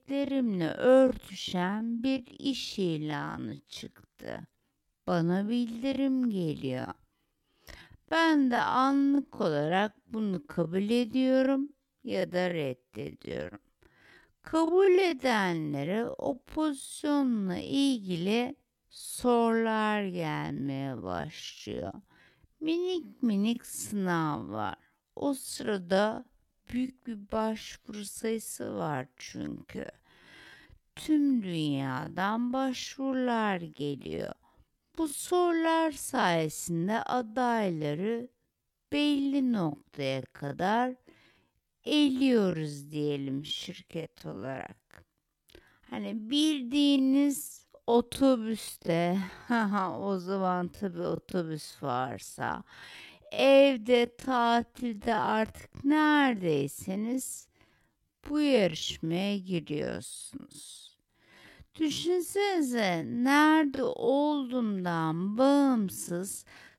örtüşen bir iş ilanı çıktı. Bana bildirim geliyor. Ben de anlık olarak bunu kabul ediyorum ya da reddediyorum. Kabul edenlere o pozisyonla ilgili sorular gelmeye başlıyor. Minik minik sınav var. O sırada büyük bir başvuru sayısı var çünkü. Tüm dünyadan başvurular geliyor. Bu sorular sayesinde adayları belli noktaya kadar eliyoruz diyelim şirket olarak. Hani bildiğiniz otobüste o zaman tabii otobüs varsa evde tatilde artık neredeyseniz bu yarışmaya giriyorsunuz. Düşünsenize nerede olduğumdan bağımsız